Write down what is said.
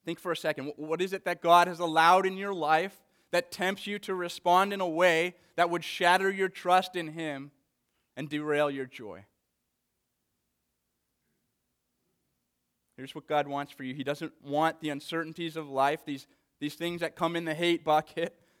Think for a second, what is it that God has allowed in your life that tempts you to respond in a way that would shatter your trust in him and derail your joy? Here's what God wants for you. He doesn't want the uncertainties of life, these these things that come in the hate bucket,